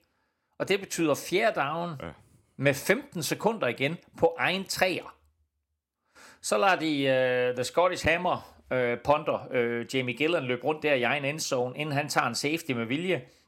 og det betyder fjerde dagen med 15 sekunder igen på egen træer. Så lader de uh, The Scottish Hammer uh, ponder uh, Jamie Gillen løbe rundt der i egen endzone, inden han tager en safety med vilje.